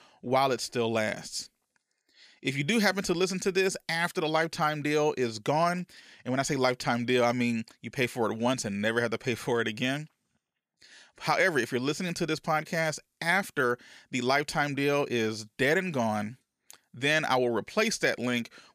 while it still lasts. If you do happen to listen to this after the lifetime deal is gone, and when I say lifetime deal, I mean you pay for it once and never have to pay for it again. However, if you're listening to this podcast after the lifetime deal is dead and gone, then i will replace that link